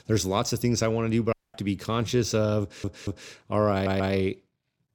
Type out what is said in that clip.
There's lots of things I want to do, but have to be conscious of all